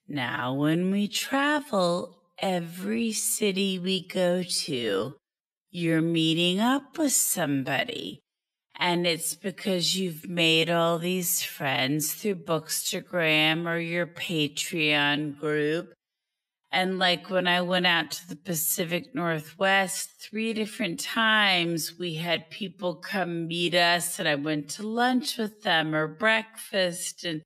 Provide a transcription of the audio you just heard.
now when we travel, every city we go to, you're meeting up with somebody. And it's because you've made all these friends through Bookstagram or your Patreon group. And like when I went out to the Pacific Northwest three different times, we had people come meet us and I went to lunch with them or breakfast.